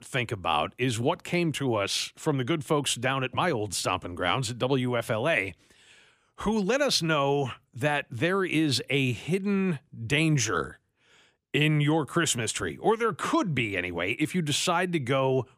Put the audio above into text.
think about is what came to us from the good folks down at my old stomping grounds at WFLA. Who let us know that there is a hidden danger in your Christmas tree, or there could be anyway, if you decide to go